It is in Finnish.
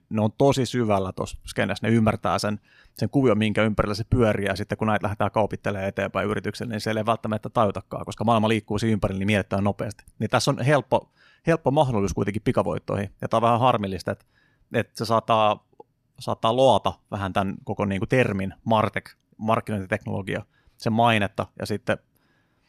ne on tosi syvällä tuossa skennässä. Ne ymmärtää sen, sen kuvio, minkä ympärillä se pyörii ja sitten kun näitä lähdetään kaupittelemaan eteenpäin yritykselle, niin se ei välttämättä tajutakaan, koska maailma liikkuu siinä ympärillä, niin nopeasti. Niin tässä on helppo, helppo, mahdollisuus kuitenkin pikavoittoihin ja tämä on vähän harmillista, että, että se saattaa, saattaa luota vähän tämän koko niin termin markkinointiteknologia, sen mainetta ja sitten